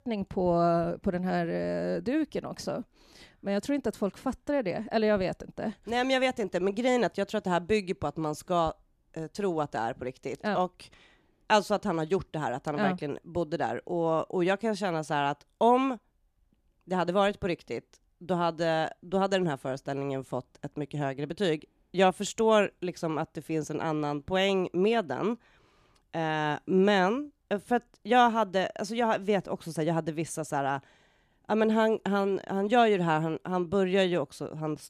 på, på den här duken också. Men jag tror inte att folk fattar det. Eller Jag vet inte. Nej, men jag vet inte. Men grejen är att jag tror att det här bygger på att man ska tro att det är på riktigt. Ja. Och, alltså att han har gjort det här, att han ja. verkligen bodde där. Och, och jag kan känna så här att om det hade varit på riktigt då hade, då hade den här föreställningen fått ett mycket högre betyg. Jag förstår liksom att det finns en annan poäng med den. Men, för att jag hade... Alltså jag vet också att jag hade vissa... Så här, ja, men han, han, han gör ju det här, han, han, börjar ju också, han